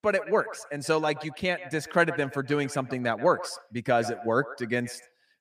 but it works. And so like you can't discredit them for doing something that works because it worked against,